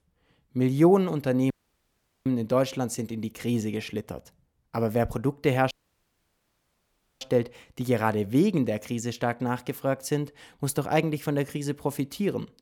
Millionen Unternehmen in Deutschland sind in die Krise geschlittert. Aber wer Produkte herstellt, die gerade wegen der Krise stark nachgefragt sind, muss doch eigentlich von der Krise profitieren.